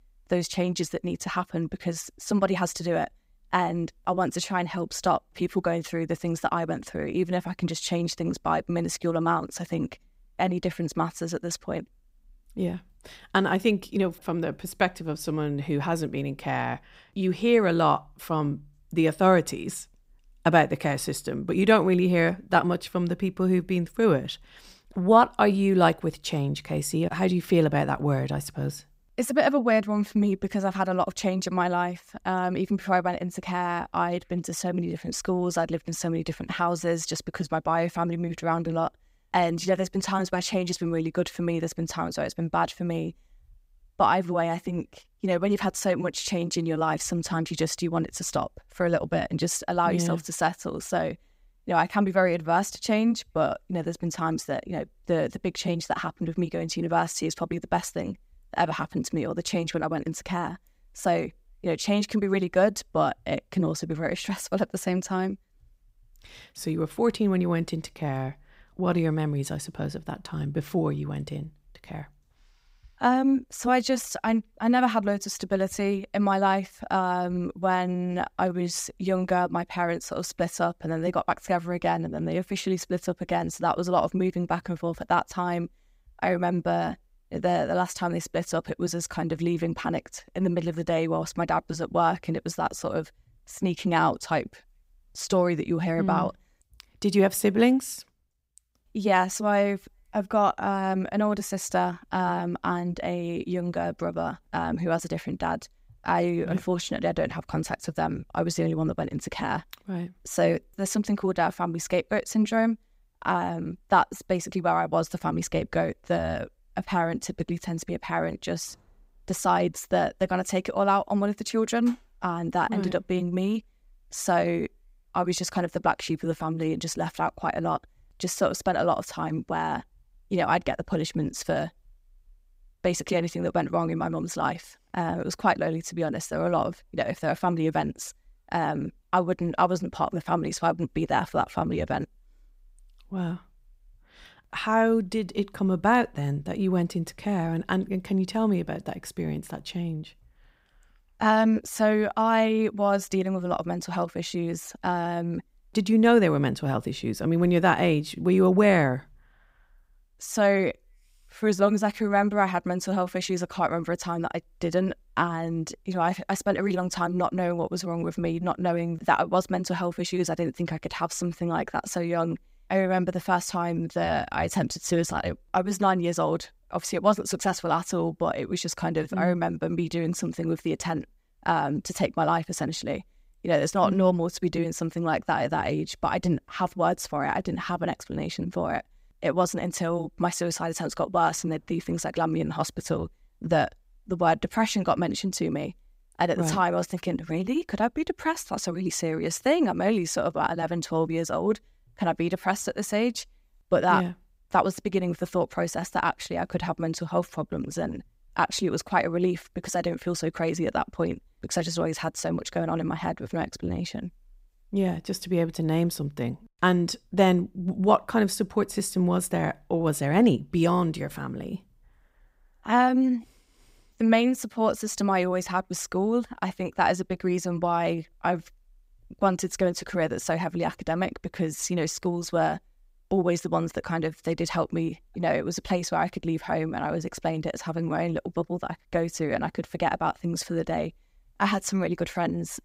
those changes that need to happen because somebody has to do it. And I want to try and help stop people going through the things that I went through, even if I can just change things by minuscule amounts. I think any difference matters at this point. Yeah. And I think, you know, from the perspective of someone who hasn't been in care, you hear a lot from the authorities about the care system, but you don't really hear that much from the people who've been through it. What are you like with change, Casey? How do you feel about that word, I suppose? It's a bit of a weird one for me because I've had a lot of change in my life. Um, even before I went into care, I'd been to so many different schools, I'd lived in so many different houses just because my bio family moved around a lot and you know there's been times where change has been really good for me there's been times where it's been bad for me but either way i think you know when you've had so much change in your life sometimes you just you want it to stop for a little bit and just allow yeah. yourself to settle so you know i can be very adverse to change but you know there's been times that you know the the big change that happened with me going to university is probably the best thing that ever happened to me or the change when i went into care so you know change can be really good but it can also be very stressful at the same time so you were 14 when you went into care what are your memories, i suppose, of that time before you went in to care? Um, so i just, I, I never had loads of stability in my life. Um, when i was younger, my parents sort of split up and then they got back together again and then they officially split up again. so that was a lot of moving back and forth at that time. i remember the, the last time they split up, it was us kind of leaving panicked in the middle of the day whilst my dad was at work and it was that sort of sneaking out type story that you'll hear mm. about. did you have siblings? Yeah, so I've I've got um, an older sister um, and a younger brother um, who has a different dad. I right. unfortunately I don't have contact with them. I was the only one that went into care. Right. So there's something called uh, family scapegoat syndrome. Um, that's basically where I was the family scapegoat. The a parent typically tends to be a parent just decides that they're going to take it all out on one of the children, and that right. ended up being me. So I was just kind of the black sheep of the family and just left out quite a lot. Just sort of spent a lot of time where you know I'd get the punishments for basically anything that went wrong in my mum's life. Uh, it was quite lonely, to be honest. There were a lot of you know, if there are family events, um, I wouldn't, I wasn't part of the family, so I wouldn't be there for that family event. Wow, how did it come about then that you went into care? And, and can you tell me about that experience, that change? Um, so I was dealing with a lot of mental health issues. Um did you know there were mental health issues? I mean, when you're that age, were you aware? So, for as long as I can remember, I had mental health issues. I can't remember a time that I didn't. And, you know, I, I spent a really long time not knowing what was wrong with me, not knowing that it was mental health issues. I didn't think I could have something like that so young. I remember the first time that I attempted suicide, I was nine years old. Obviously, it wasn't successful at all, but it was just kind of, mm. I remember me doing something with the intent um, to take my life essentially. You know, it's not normal to be doing something like that at that age. But I didn't have words for it. I didn't have an explanation for it. It wasn't until my suicide attempts got worse and they'd do things like land me in the hospital that the word depression got mentioned to me. And at the right. time, I was thinking, really, could I be depressed? That's a really serious thing. I'm only sort of about 11, 12 years old. Can I be depressed at this age? But that—that yeah. that was the beginning of the thought process that actually I could have mental health problems. And actually, it was quite a relief because I didn't feel so crazy at that point because I just always had so much going on in my head with no explanation. Yeah, just to be able to name something. And then what kind of support system was there or was there any beyond your family? Um, the main support system I always had was school. I think that is a big reason why I've wanted to go into a career that's so heavily academic because, you know, schools were always the ones that kind of, they did help me. You know, it was a place where I could leave home and I was explained it as having my own little bubble that I could go to and I could forget about things for the day. I had some really good friends